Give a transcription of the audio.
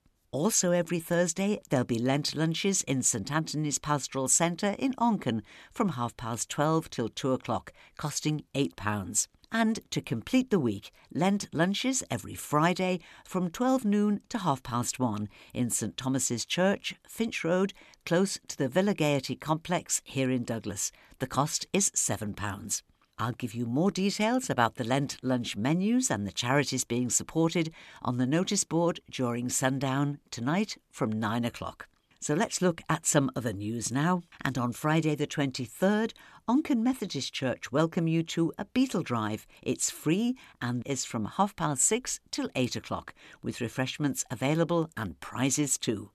Also every Thursday there'll be lent lunches in St Anthony's Pastoral Centre in Onken from half past 12 till 2 o'clock costing 8 pounds. And to complete the week lent lunches every Friday from 12 noon to half past 1 in St Thomas's Church Finch Road close to the Villa Gaiety complex here in Douglas. The cost is 7 pounds. I'll give you more details about the Lent lunch menus and the charities being supported on the notice board during sundown tonight from 9 o'clock. So let's look at some other news now. And on Friday the 23rd, Onken Methodist Church welcome you to a Beetle Drive. It's free and is from half past six till eight o'clock, with refreshments available and prizes too